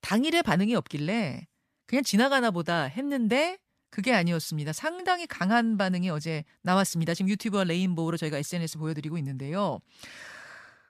당일에 반응이 없길래 그냥 지나가나 보다 했는데 그게 아니었습니다. 상당히 강한 반응이 어제 나왔습니다. 지금 유튜브와 레인보우로 저희가 SNS 보여드리고 있는데요.